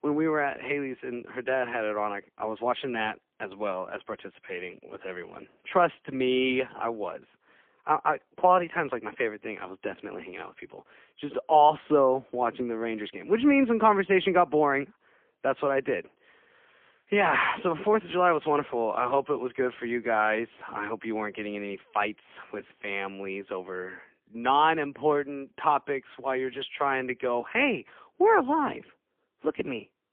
when we were at Haley's and her dad had it on, I, I was watching that as well as participating with everyone. Trust me, I was. I, I, quality time's like my favorite thing. I was definitely hanging out with people, just also watching the Rangers game, which means when conversation got boring, that's what I did. Yeah, so the fourth of July was wonderful. I hope it was good for you guys. I hope you weren't getting in any fights with families over non important topics while you're just trying to go, hey, we're alive. Look at me.